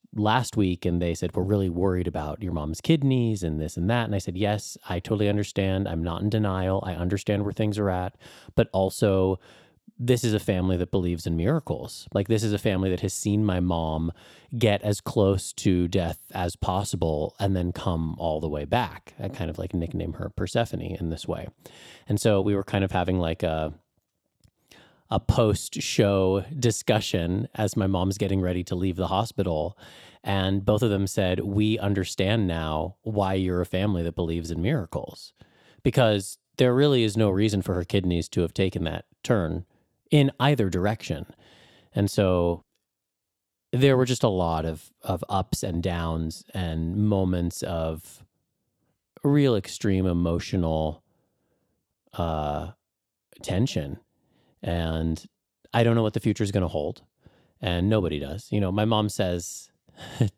last week, and they said, We're really worried about your mom's kidneys and this and that. And I said, Yes, I totally understand. I'm not in denial. I understand where things are at. But also, this is a family that believes in miracles like this is a family that has seen my mom get as close to death as possible and then come all the way back i kind of like nickname her persephone in this way and so we were kind of having like a, a post show discussion as my mom's getting ready to leave the hospital and both of them said we understand now why you're a family that believes in miracles because there really is no reason for her kidneys to have taken that turn in either direction. And so there were just a lot of of ups and downs and moments of real extreme emotional uh tension. And I don't know what the future is gonna hold. And nobody does. You know, my mom says